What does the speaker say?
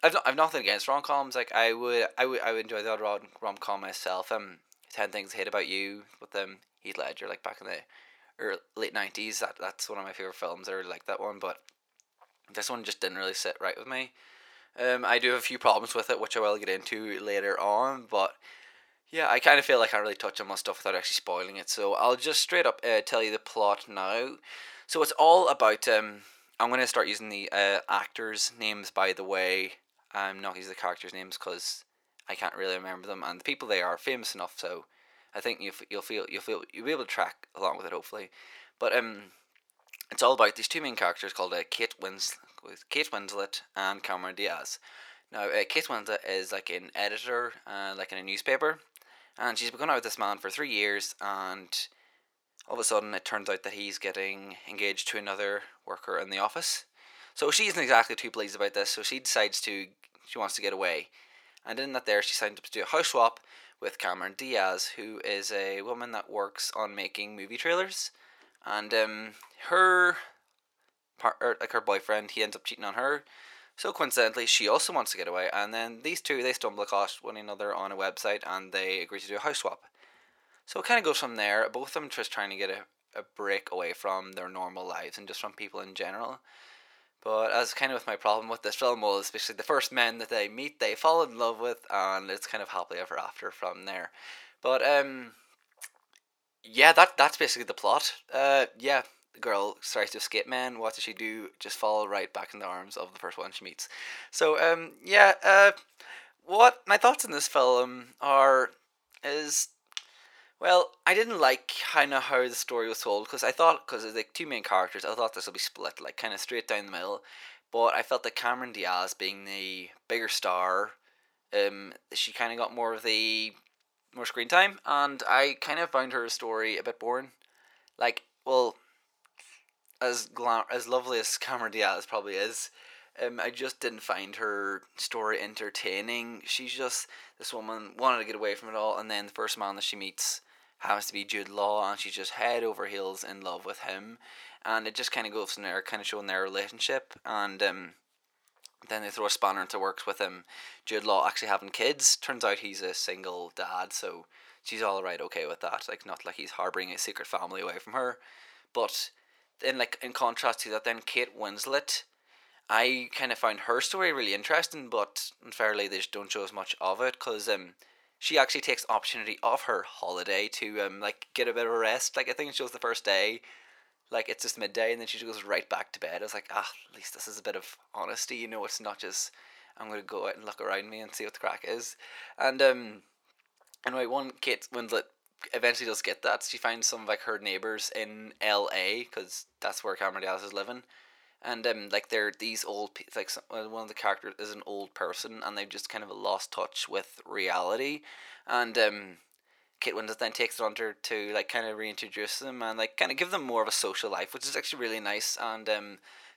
I've no, I've nothing against rom coms. Like, I would I would I would enjoy the odd rom com myself. Um, Ten Things I Hate About You with them um, Heath Ledger, like back in the early, late nineties. That that's one of my favorite films. I really like that one, but this one just didn't really sit right with me. Um, I do have a few problems with it, which I will get into later on, but. Yeah, I kind of feel like I can't really touch on my stuff without actually spoiling it, so I'll just straight up uh, tell you the plot now. So it's all about. Um, I'm going to start using the uh, actors' names, by the way. I'm not using the characters' names because I can't really remember them, and the people they are famous enough, so I think you'll feel you'll feel you'll be able to track along with it, hopefully. But um, it's all about these two main characters called uh, Kate Wins Kate Winslet and Cameron Diaz. Now, uh, Kate Winslet is like an editor, uh, like in a newspaper. And she's been going out with this man for three years, and all of a sudden it turns out that he's getting engaged to another worker in the office. So she isn't exactly too pleased about this, so she decides to she wants to get away. And in that there, she signed up to do a house swap with Cameron Diaz, who is a woman that works on making movie trailers. And um her part like her boyfriend, he ends up cheating on her. So coincidentally, she also wants to get away, and then these two they stumble across one another on a website and they agree to do a house swap. So it kind of goes from there, both of them just trying to get a, a break away from their normal lives and just from people in general. But as kind of with my problem with this film, well, it's basically the first men that they meet, they fall in love with, and it's kind of happily ever after from there. But um Yeah, that that's basically the plot. Uh yeah. The girl starts to escape man. What does she do? Just fall right back in the arms of the first one she meets. So, um, yeah. Uh, what my thoughts on this film are is, well, I didn't like kind of how the story was told because I thought because there's like two main characters, I thought this would be split like kind of straight down the middle. But I felt that Cameron Diaz being the bigger star, um, she kind of got more of the more screen time, and I kind of found her a story a bit boring. Like, well. As, gl- as lovely as cameron diaz probably is um, i just didn't find her story entertaining she's just this woman wanted to get away from it all and then the first man that she meets happens to be jude law and she's just head over heels in love with him and it just kind of goes from there kind of showing their relationship and um, then they throw a spanner into works with him jude law actually having kids turns out he's a single dad so she's alright okay with that like not like he's harboring a secret family away from her but in like in contrast to that then kate winslet i kind of find her story really interesting but unfairly they just don't show as much of it because um she actually takes opportunity off her holiday to um like get a bit of a rest like i think it shows the first day like it's just midday and then she just goes right back to bed i was like ah at least this is a bit of honesty you know it's not just i'm gonna go out and look around me and see what the crack is and um anyway one kate winslet eventually does get that she finds some of like her neighbors in la because that's where cameron Diaz is living and um like they're these old like one of the characters is an old person and they've just kind of lost touch with reality and um kate winseth then takes it on her to, to like kind of reintroduce them and like kind of give them more of a social life which is actually really nice and um